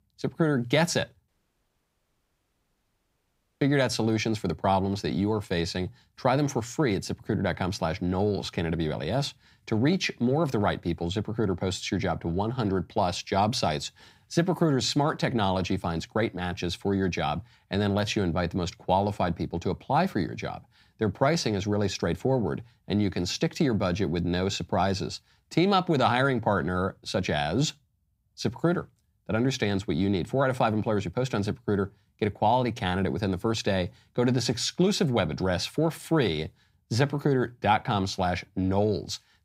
ZipRecruiter gets it. figured out solutions for the problems that you are facing. Try them for free at ZipRecruiter.com slash Knowles, K-N-A-W-L-E-S. To reach more of the right people, ZipRecruiter posts your job to 100 plus job sites ZipRecruiter's smart technology finds great matches for your job and then lets you invite the most qualified people to apply for your job. Their pricing is really straightforward and you can stick to your budget with no surprises. Team up with a hiring partner such as ZipRecruiter that understands what you need. Four out of five employers who post on ZipRecruiter get a quality candidate within the first day. Go to this exclusive web address for free, ZipRecruiter.com slash Knowles.